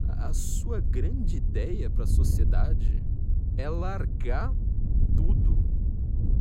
a sua grande ideia para a sociedade é largar tudo